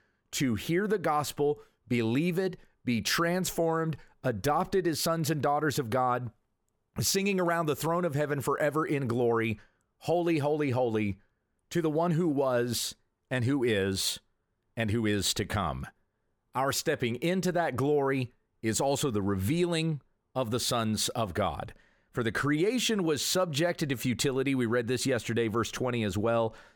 to hear the gospel, believe it, be transformed, adopted as sons and daughters of God, singing around the throne of heaven forever in glory, holy, holy, holy, to the one who was and who is and who is to come? Our stepping into that glory is also the revealing of the sons of God. For the creation was subjected to futility. We read this yesterday, verse 20 as well.